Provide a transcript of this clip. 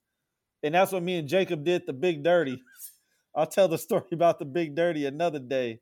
And that's what me and Jacob did, at the big dirty. I'll tell the story about the big dirty another day.